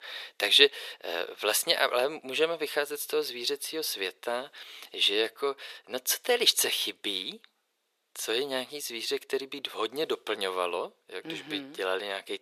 Takže uh, vlastně, ale můžeme vycházet z toho zvířecího světa, že jako, no co té lišce chybí, co je nějaký zvíře, který by hodně doplňovalo, když by dělali nějaký